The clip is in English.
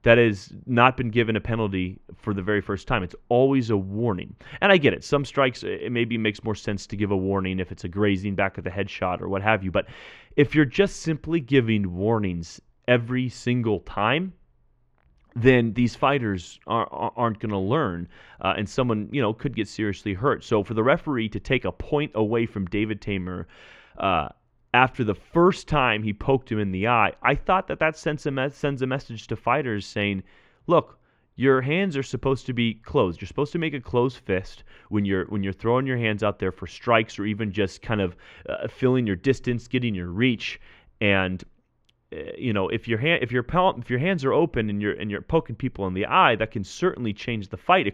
That has not been given a penalty for the very first time. It's always a warning. And I get it. Some strikes, it maybe makes more sense to give a warning if it's a grazing back of the head shot or what have you. But if you're just simply giving warnings every single time, then these fighters are, aren't going to learn uh, and someone you know could get seriously hurt. So for the referee to take a point away from David Tamer, uh, after the first time he poked him in the eye, I thought that that sends a me- sends a message to fighters saying, "Look, your hands are supposed to be closed. You're supposed to make a closed fist when you're when you're throwing your hands out there for strikes, or even just kind of uh, filling your distance, getting your reach." And uh, you know, if your hand if your if your hands are open and you're and you're poking people in the eye, that can certainly change the fight.